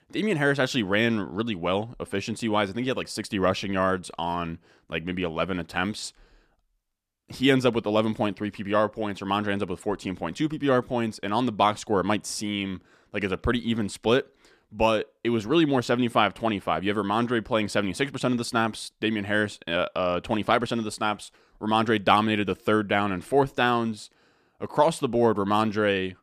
Damian Harris actually ran really well efficiency-wise. I think he had like 60 rushing yards on like maybe 11 attempts. He ends up with 11.3 PPR points. Ramondre ends up with 14.2 PPR points. And on the box score, it might seem like it's a pretty even split. But it was really more 75-25. You have Ramondre playing 76% of the snaps. Damian Harris, uh, uh, 25% of the snaps. Ramondre dominated the third down and fourth downs. Across the board, Ramondre...